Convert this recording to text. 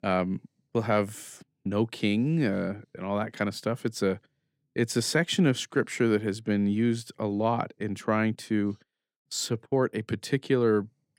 um, will have no king uh, and all that kind of stuff. It's a it's a section of scripture that has been used a lot in trying to support a particular.